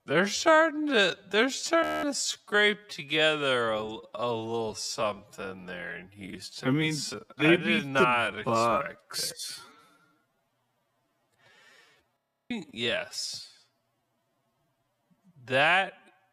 they're starting to. They're starting to scrape together a, a little something there in Houston. I, mean, I did not bust. expect it. Beating, yes, that,